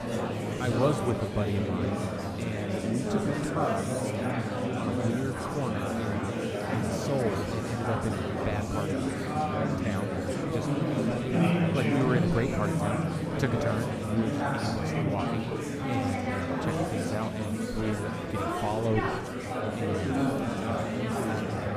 I was with a buddy of mine and we took a turn on a weird corner in in Seoul and ended up in a bad part in town just oh yeah it was like we were in a great part of town we took a turn and we were just aimlessly walking and uh, checking things out and we ended up getting followed and uh, it was